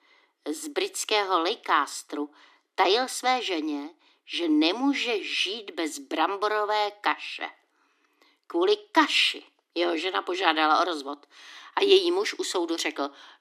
z britského Leicastru tajil své ženě, že nemůže žít bez bramborové kaše. Kvůli kaši jeho žena požádala o rozvod, a její muž u soudu řekl: